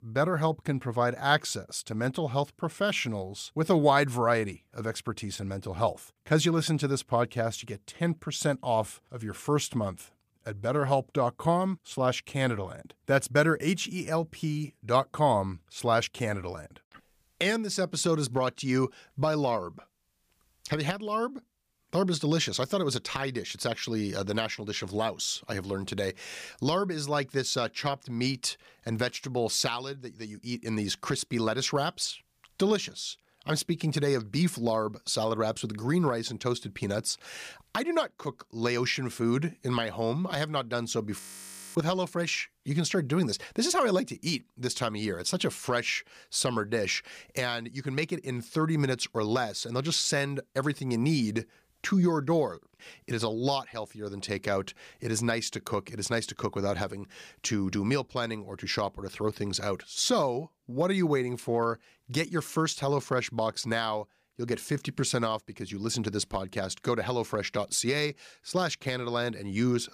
BetterHelp can provide access to mental health professionals with a wide variety of expertise in mental health. Because you listen to this podcast, you get 10% off of your first month at betterhelp.com slash canadaland that's betterhelp.com slash canadaland and this episode is brought to you by larb have you had larb larb is delicious i thought it was a thai dish it's actually uh, the national dish of laos i have learned today larb is like this uh, chopped meat and vegetable salad that, that you eat in these crispy lettuce wraps delicious I'm speaking today of beef larb salad wraps with green rice and toasted peanuts. I do not cook Laotian food in my home. I have not done so before. With HelloFresh, you can start doing this. This is how I like to eat this time of year. It's such a fresh summer dish, and you can make it in 30 minutes or less, and they'll just send everything you need to your door. It is a lot healthier than takeout. It is nice to cook. It is nice to cook without having to do meal planning or to shop or to throw things out. So, what are you waiting for? Get your first HelloFresh box now. You'll get 50% off because you listen to this podcast. Go to HelloFresh.ca/slash CanadaLand and use